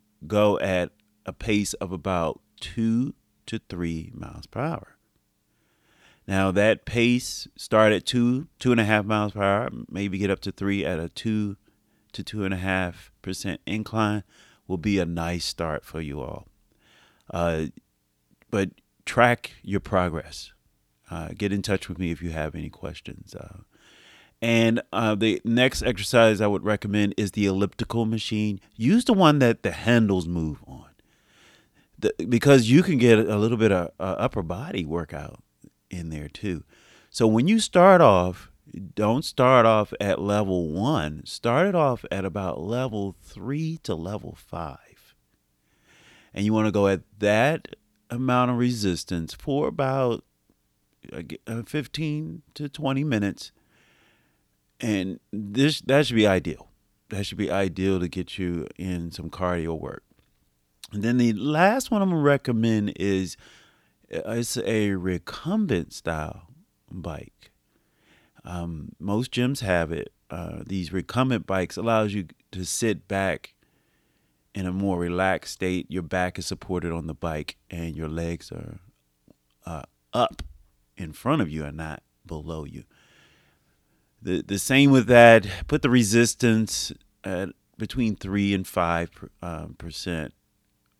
go at a pace of about 2 to three miles per hour now that pace start at two two and a half miles per hour maybe get up to three at a two to two and a half percent incline will be a nice start for you all uh, but track your progress uh, get in touch with me if you have any questions uh, and uh, the next exercise i would recommend is the elliptical machine use the one that the handles move on because you can get a little bit of uh, upper body workout in there too, so when you start off, don't start off at level one. Start it off at about level three to level five, and you want to go at that amount of resistance for about fifteen to twenty minutes, and this that should be ideal. That should be ideal to get you in some cardio work. And then the last one I'm going to recommend is it's a recumbent style bike. Um, most gyms have it. Uh, these recumbent bikes allows you to sit back in a more relaxed state. Your back is supported on the bike and your legs are uh, up in front of you and not below you. The, the same with that. Put the resistance at between three and five per, um, percent.